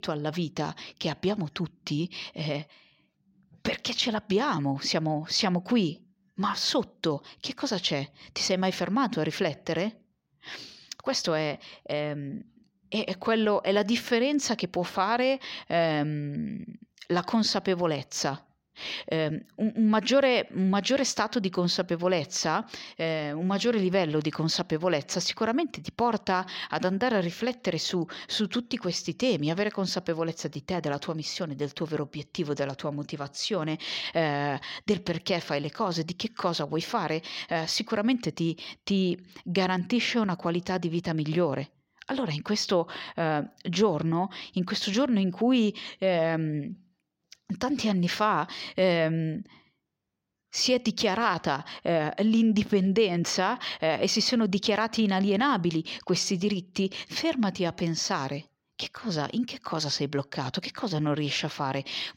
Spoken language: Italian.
alla vita che abbiamo tutti, eh, perché ce l'abbiamo? Siamo, siamo qui, ma sotto? Che cosa c'è? Ti sei mai fermato a riflettere? Questo è. Ehm, è e' è la differenza che può fare ehm, la consapevolezza. Eh, un, un, maggiore, un maggiore stato di consapevolezza, eh, un maggiore livello di consapevolezza sicuramente ti porta ad andare a riflettere su, su tutti questi temi, avere consapevolezza di te, della tua missione, del tuo vero obiettivo, della tua motivazione, eh, del perché fai le cose, di che cosa vuoi fare, eh, sicuramente ti, ti garantisce una qualità di vita migliore. Allora, in questo eh, giorno, in questo giorno in cui ehm, tanti anni fa ehm, si è dichiarata eh, l'indipendenza eh, e si sono dichiarati inalienabili questi diritti, fermati a pensare che cosa, in che cosa sei bloccato, che cosa non riesci a fare,